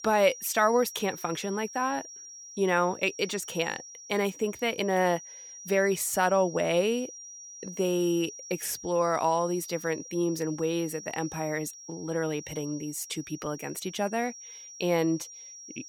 But Star Wars can't function like that. You know, it, it just can't. And I think that in a very subtle way, they explore all these different themes and ways that the Empire is literally pitting these two people against each other and